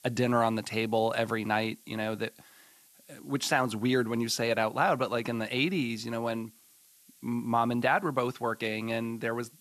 a dinner on the table every night you know that which sounds weird when you say it out loud but like in the 80s you know when mom and dad were both working and there was